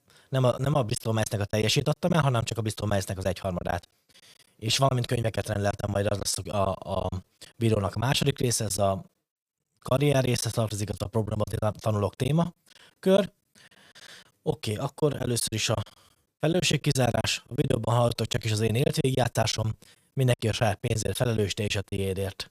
nem a, nem a Bristol myers a teljesét adtam el, hanem csak a Bristol myers az egyharmadát. És valamint könyveket rendeltem majd az lesz a videónak a, a, a második része. Ez a karrier része tartozik az a probléma tanulók téma kör. Oké, okay, akkor először is a felelősségkizárás. A videóban hallottok csak is az én játszásom, mindenki a saját pénzért felelős te is a tiédért.